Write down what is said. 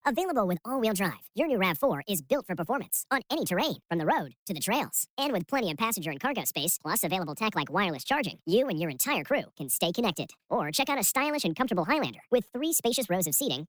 Available with all wheel drive, your new RAV4 is built for performance on any terrain, from the road to the trails. And with plenty of passenger and cargo space, plus available tech like wireless charging, you and your entire crew can stay connected. Or check out a stylish and comfortable Highlander with three spacious rows of seating